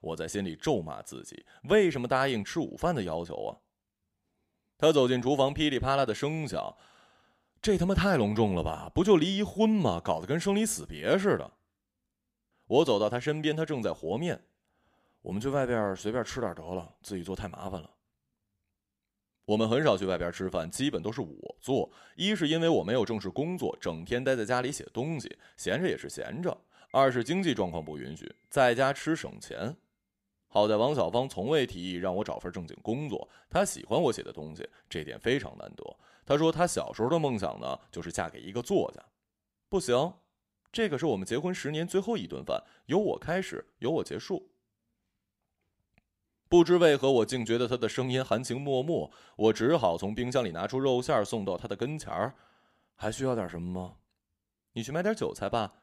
我在心里咒骂自己：为什么答应吃午饭的要求啊？他走进厨房，噼里啪啦的声响，这他妈太隆重了吧？不就离婚吗？搞得跟生离死别似的。我走到他身边，他正在和面。我们去外边随便吃点得了，自己做太麻烦了。我们很少去外边吃饭，基本都是我做。一是因为我没有正式工作，整天待在家里写东西，闲着也是闲着；二是经济状况不允许，在家吃省钱。好在王小芳从未提议让我找份正经工作，她喜欢我写的东西，这点非常难得。她说她小时候的梦想呢，就是嫁给一个作家。不行，这可、个、是我们结婚十年最后一顿饭，由我开始，由我结束。不知为何，我竟觉得他的声音含情脉脉。我只好从冰箱里拿出肉馅送到他的跟前儿。还需要点什么吗？你去买点韭菜吧